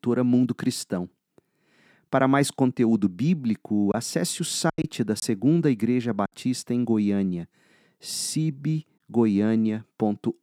Mundo Cristão. Para mais conteúdo bíblico, acesse o site da Segunda Igreja Batista em Goiânia,